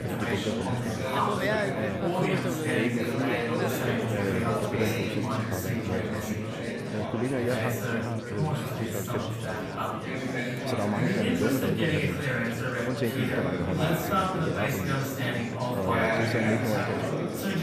Fordi det vælter rundt med støvler. I der sådan må fællet, være det, er, et, par fodboldstøvler der. Det er ikke en fuld af dem. Ja. Øh, og spillerne får sendt 10 par hver om året. Eller sådan noget. Øh, problemet er, at jeg har, jeg har øh, 45. Så der er mange, der gerne vil låne, men der er ikke nogen, der har den der størrelse. Undtagen en, der rækker hånden i vejret og siger, du kan bare få min. Og øh, det er så en 19 årig Andreas Cornelius,